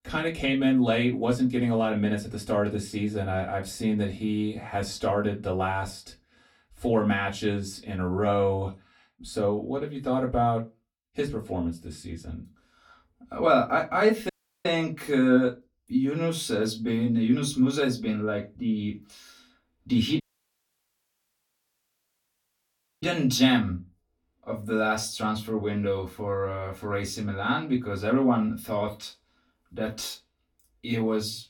kind of came in late, wasn't getting a lot of minutes at the start of the season. I, I've seen that he has started the last four matches in a row. So, what have you thought about his performance this season? Well, I I think uh, Yunus has been Yunus Musa has been like the the hidden gem of the last transfer window for uh, for AC Milan because everyone thought that he was